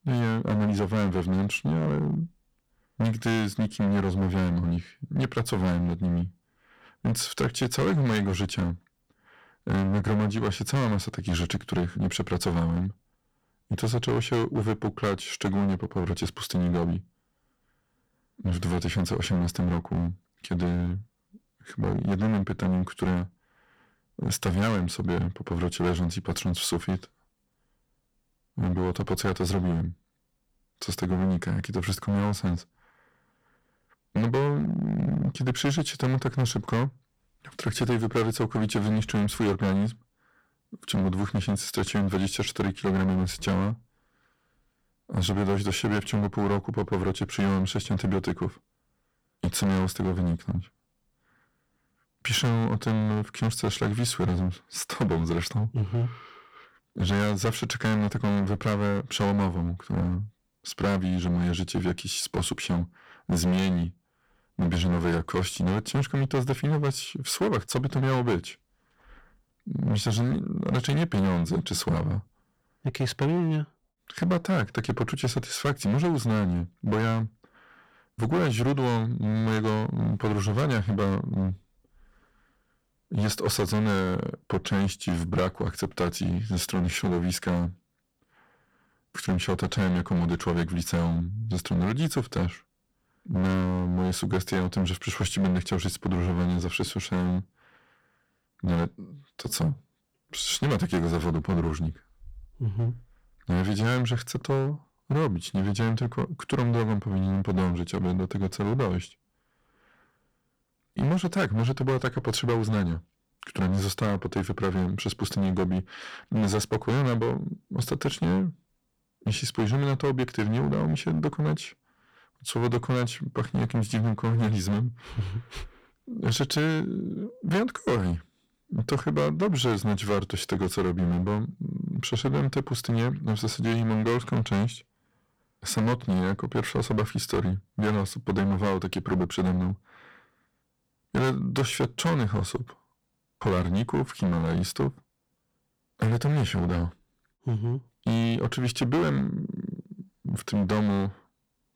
Ja je analizowałem wewnętrznie, ale nigdy z nikim nie rozmawiałem o nich, nie pracowałem nad nimi. Więc w trakcie całego mojego życia. Nagromadziła się cała masa takich rzeczy, których nie przepracowałem, i to zaczęło się uwypuklać, szczególnie po powrocie z pustyni Gobi w 2018 roku, kiedy chyba jedynym pytaniem, które stawiałem sobie po powrocie leżąc i patrząc w sufit, było to, po co ja to zrobiłem. Co z tego wynika, jaki to wszystko miało sens. No bo kiedy przyjrzeć się temu tak na szybko, w trakcie tej wyprawy całkowicie wyniszczyłem swój organizm. W ciągu dwóch miesięcy straciłem 24 kg masy ciała. A żeby dojść do siebie, w ciągu pół roku po powrocie przyjąłem 6 antybiotyków. I co miało z tego wyniknąć? Piszę o tym w książce Szlak Wisły razem z Tobą zresztą, mm-hmm. że ja zawsze czekałem na taką wyprawę przełomową, która sprawi, że moje życie w jakiś sposób się zmieni nabierze nowej jakości. Nawet ciężko mi to zdefiniować w słowach, co by to miało być. Myślę, że nie, raczej nie pieniądze, czy sława. Jakieś spełnienia. Chyba tak, takie poczucie satysfakcji, może uznanie. Bo ja, w ogóle źródło mojego podróżowania chyba jest osadzone po części w braku akceptacji ze strony środowiska, w którym się otaczałem jako młody człowiek w liceum, ze strony rodziców też. Na moje sugestie o tym, że w przyszłości będę chciał żyć z podróżowania, zawsze słyszałem, no ale to co? Przecież nie ma takiego zawodu podróżnik. Mhm. No ja wiedziałem, że chcę to robić. Nie wiedziałem tylko, którą drogą powinienem podążyć, aby do tego celu dojść. I może tak, może to była taka potrzeba uznania, która nie została po tej wyprawie przez pustynię Gobi zaspokojona, bo ostatecznie, jeśli spojrzymy na to obiektywnie, udało mi się dokonać. Słowo dokonać pachnie jakimś dziwnym kolonializmem. Rzeczy wyjątkowej. To chyba dobrze znać wartość tego, co robimy, bo przeszedłem tę pustynię, a w zasadzie jej mongolską część, samotnie, jako pierwsza osoba w historii. Wiele osób podejmowało takie próby przede mną. Wiele doświadczonych osób, polarników, Himalajstów, ale to mnie się udało. Uh-huh. I oczywiście byłem w tym domu.